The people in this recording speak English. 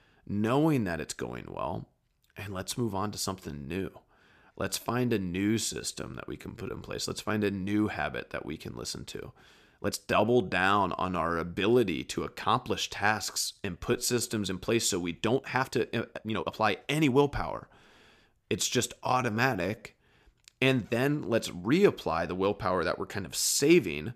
knowing that it's going well. And let's move on to something new. Let's find a new system that we can put in place. Let's find a new habit that we can listen to let's double down on our ability to accomplish tasks and put systems in place so we don't have to you know apply any willpower it's just automatic and then let's reapply the willpower that we're kind of saving